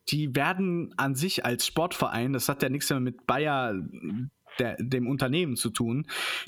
die werden an sich als Sportverein, das hat ja nichts mehr mit Bayer, der, dem Unternehmen zu tun,